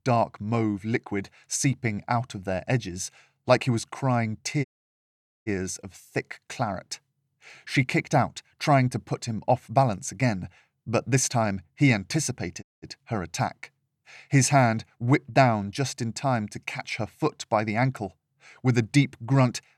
dark mauve liquid seeping out of their edges, like he was crying tears of thick claret. She kicked out, trying to put him off balance again, but this time he anticipated her attack. His hand whipped down just in time to catch her foot by the ankle. With a deep grunt,